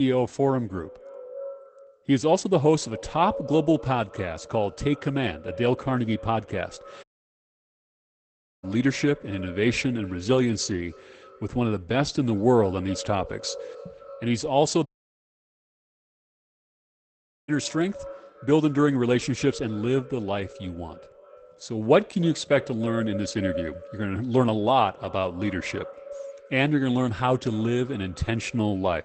forum group he is also the host of a top global podcast called take command a dale carnegie podcast about leadership and innovation and resiliency with one of the best in the world on these topics and he's also inner strength build enduring relationships and live the life you want so what can you expect to learn in this interview you're going to learn a lot about leadership and you're going to learn how to live an intentional